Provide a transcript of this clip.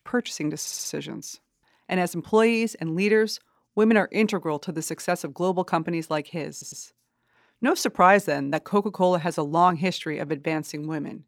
purchasing decisions. And as employees and leaders, Women are integral to the success of global companies like his. No surprise, then, that Coca Cola has a long history of advancing women.